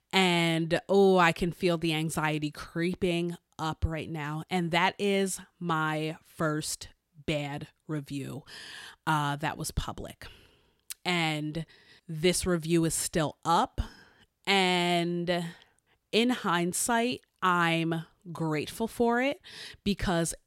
And oh, I can feel the anxiety creeping up right now. And that is my first bad review uh, that was public. And this review is still up. And in hindsight, I'm grateful for it because